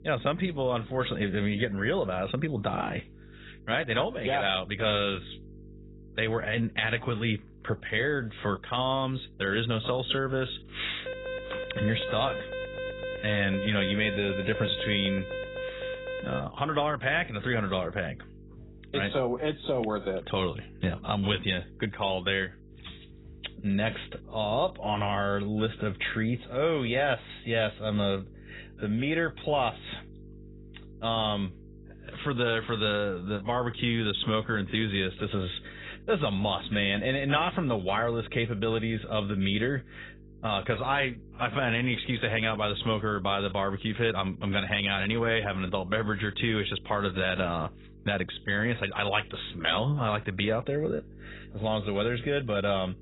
you know, some people, unfortunately, I mean, you're getting real about it. Some people die, right? They don't make yeah. it out because they were inadequately prepared for comms. There is no cell service and you're stuck. And, you know, you made the the difference between a $100 pack and a $300 pack. Right. It's so it's so worth it. Totally. Yeah, I'm with you. Good call there. Next up on our list of treats. Oh, yes. Yes, I'm a the Meter Plus um for the for the the barbecue, the smoker enthusiast. This is this is a must, man. And and not from the wireless capabilities of the meter, uh cuz I I find any excuse to hang out by the smoker, or by the barbecue pit, I'm I'm going to hang out anyway, have an adult beverage or two. It's just part of that uh that experience. I, I like the smell. I like to be out there with it as long as the weather's good, but, um,